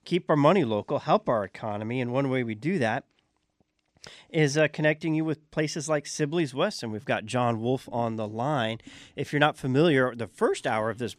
keep our money local help our economy and one way we do that is uh, connecting you with places like sibley's west and we've got john wolf on the line if you're not familiar the first hour of this